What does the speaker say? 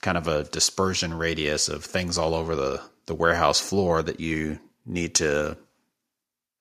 kind of a dispersion radius of things all over the. The warehouse floor that you need to